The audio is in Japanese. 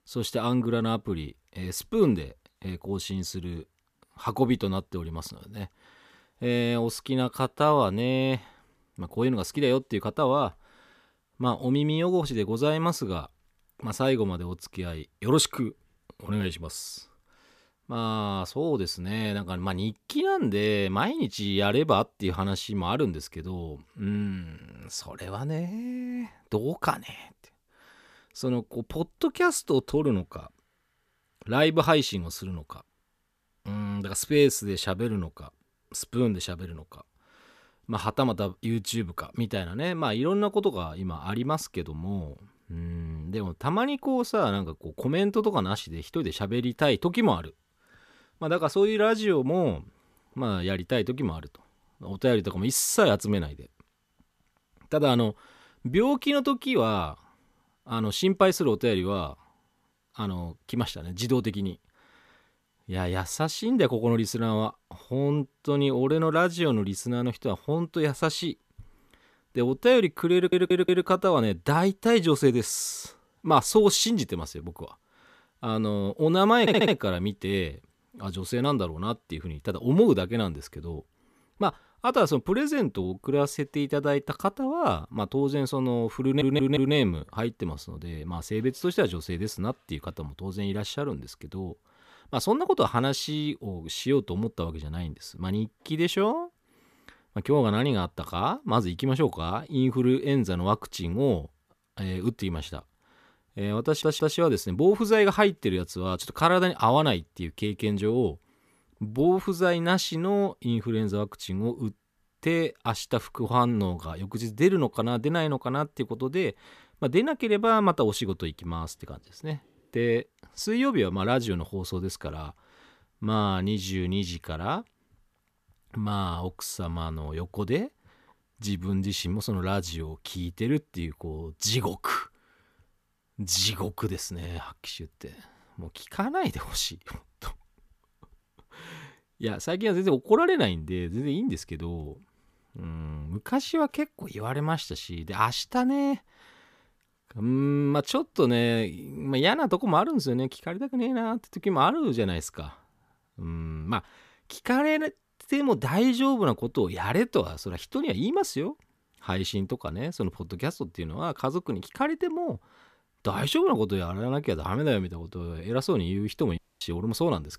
そしてアングラのアプリ、えー、スプーンで、えー、更新する運びとなっておりますのでね。えー、お好きな方はね、まあこういうのが好きだよっていう方は、まあお耳汚しでございますが、まあ最後までお付き合いよろしくお願いします。まあそうですね、なんかまあ日記なんで毎日やればっていう話もあるんですけど、うん、それはね、どうかね、って。その、こう、ポッドキャストを撮るのか、ライブ配信をするのか、うんだからスペースで喋るのか、スプーンで喋るのか、まあ、はたまた YouTube か、みたいなね。まあ、いろんなことが今ありますけども、うんでもたまにこうさ、なんかこうコメントとかなしで一人で喋りたい時もある。まあ、だからそういうラジオも、まあ、やりたい時もあると。お便りとかも一切集めないで。ただあの、病気の時はあの心配するお便りはあの来ましたね、自動的に。いや、優しいんだよ、ここのリスナーは。本当に、俺のラジオのリスナーの人は、本当優しい。で、お便りくれる方はね、大体女性です。まあ、そう信じてますよ、僕は。あの、お名前から見て、あ、女性なんだろうなっていうふうに、ただ思うだけなんですけど、まあ、あとはその、プレゼントを送らせていただいた方は、まあ、当然、その、フルネーム入ってますので、まあ、性別としては女性ですなっていう方も当然いらっしゃるんですけど、まあ、そんなことは話をしようと思ったわけじゃないんです。まあ、日記でしょ、まあ、今日が何があったかまず行きましょうか。インフルエンザのワクチンを、えー、打っていました、えー。私はですね、防腐剤が入ってるやつはちょっと体に合わないっていう経験上を、防腐剤なしのインフルエンザワクチンを打って、明日副反応が翌日出るのかな出ないのかなっていうことで、まあ、出なければまたお仕事行きますって感じですね。で水曜日はまあラジオの放送ですからまあ22時からまあ奥様の横で自分自身もそのラジオを聴いてるっていうこう地獄地獄ですね拍手ってもう聞かないでほしい いや最近は全然怒られないんで全然いいんですけどうん昔は結構言われましたしで明日ねうんまあ、ちょっとね、まあ、嫌なとこもあるんですよね。聞かれたくねえなーって時もあるじゃないですか。うん、まあ、聞かれても大丈夫なことをやれとは、それは人には言いますよ。配信とかね、そのポッドキャストっていうのは、家族に聞かれても、大丈夫なことをやらなきゃダメだよみたいなことを偉そうに言う人もいすし、俺もそうなんで